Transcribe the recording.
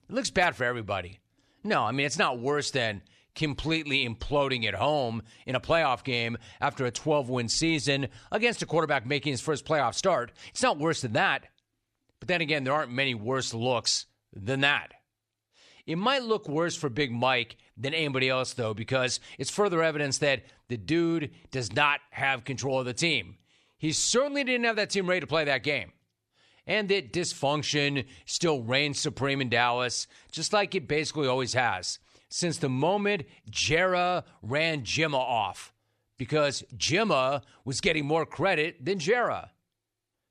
It looks bad for everybody. No, I mean, it's not worse than completely imploding at home in a playoff game after a 12 win season against a quarterback making his first playoff start. It's not worse than that. But then again, there aren't many worse looks than that. It might look worse for Big Mike than anybody else, though, because it's further evidence that the dude does not have control of the team. He certainly didn't have that team ready to play that game. And that dysfunction still reigns supreme in Dallas, just like it basically always has since the moment Jera ran Jimma off, because Jimma was getting more credit than Jera.